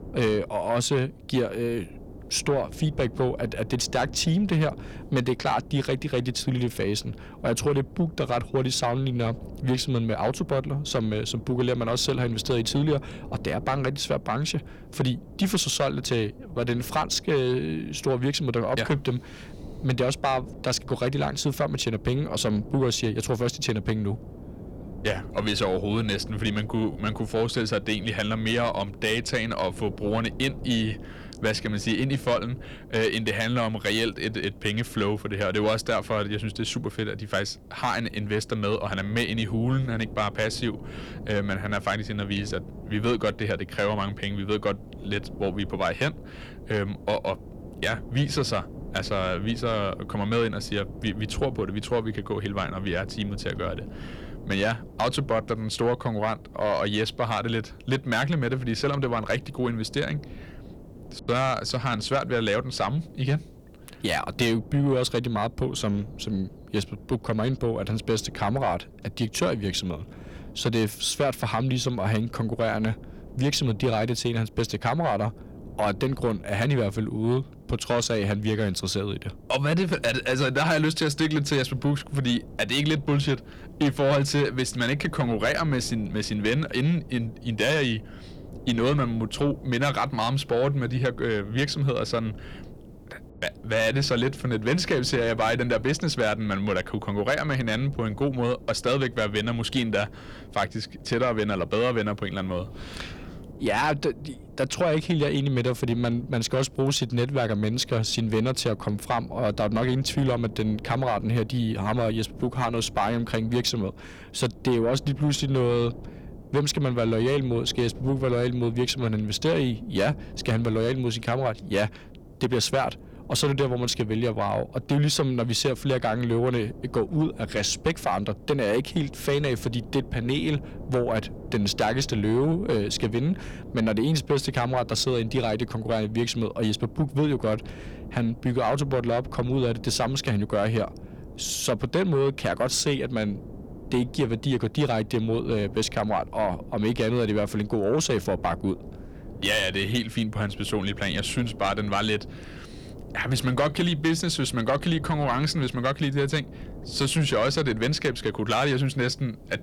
øh, og også giver øh, stor feedback på, at, at det er et stærkt team, det her, men det er klart, at de er rigtig, rigtig tidlige i fasen. Og jeg tror, det er Bug, der ret hurtigt sammenligner virksomheden med Autobotler, som som Booker lærer, man også selv har investeret i tidligere. Og det er bare en rigtig svær branche, fordi de får så solgt det til, var den franske store virksomhed, der opkøbte ja. dem. Men det er også bare, der skal gå rigtig lang tid, før man tjener penge, og som Bugger siger, jeg tror først, de tjener penge nu. Ja, og hvis overhovedet næsten, fordi man kunne, man kunne forestille sig, at det egentlig handler mere om dataen og få brugerne ind i hvad skal man sige, ind i folden, end det handler om reelt et, et pengeflow for det her. Og det er jo også derfor, at jeg synes, det er super fedt, at de faktisk har en investor med, og han er med ind i hulen, han er ikke bare passiv, øh, men han er faktisk ind og vise, at vi ved godt det her, det kræver mange penge, vi ved godt lidt, hvor vi er på vej hen, øhm, og, og ja viser sig, altså viser, kommer med ind og siger, vi, vi tror på det, vi tror, vi kan gå hele vejen, og vi er teamet til at gøre det. Men ja, Autobot er den store konkurrent, og, og Jesper har det lidt, lidt mærkeligt med det, fordi selvom det var en rigtig god investering, så, så har han svært ved at lave den samme igen. Ja, og det bygger jo også rigtig meget på, som, som Jesper Buk kommer ind på, at hans bedste kammerat er direktør i virksomheden. Så det er svært for ham ligesom at have en konkurrerende virksomhed direkte til en af hans bedste kammerater. Og af den grund er han i hvert fald ude, på trods af, at han virker interesseret i det. Og hvad er det for... Er det, altså, der har jeg lyst til at stikke lidt til Jesper Buch, fordi er det ikke lidt bullshit i forhold til, hvis man ikke kan konkurrere med sin, med sin ven inden en dag i i noget, man må tro, minder ret meget om sporten med de her øh, virksomheder. Sådan, hva, hvad er det så lidt for et venskabsserie, bare i den der businessverden, man må da kunne konkurrere med hinanden på en god måde, og stadigvæk være venner, måske endda faktisk tættere venner eller bedre venner på en eller anden måde. Ja, der, der tror jeg ikke helt, jeg er enig med dig, fordi man, man skal også bruge sit netværk af mennesker, sine venner til at komme frem, og der er jo nok ingen tvivl om, at den kammeraten her, de hammer Jesper Buk, har noget sparring omkring virksomhed. Så det er jo også lige pludselig noget, Hvem skal man være lojal mod? Skal Jesper Buk være lojal mod virksomheden, han investerer i? Ja. Skal han være lojal mod sin kammerat? Ja. Det bliver svært. Og så er det der, hvor man skal vælge at vrage. Og det er jo ligesom, når vi ser flere gange at løverne gå ud af respekt for andre. Den er jeg ikke helt fan af, fordi det er et panel, hvor at den stærkeste løve øh, skal vinde. Men når det er ens bedste kammerat, der sidder i en direkte konkurrerende virksomhed, og Jesper Buk ved jo godt, han bygger autobotler op, kommer ud af det, det samme skal han jo gøre her. Så på den måde kan jeg godt se, at man det ikke giver værdi at gå direkte mod øh, bedst kammerat, og om ikke andet er det i hvert fald en god årsag for at bakke ud. Ja, ja det er helt fint på hans personlige plan. Jeg synes bare, den var lidt... Ja, hvis man godt kan lide business, hvis man godt kan lide konkurrencen, hvis man godt kan lide de her ting, så synes jeg også, at et venskab skal kunne klare det. Jeg synes næsten, at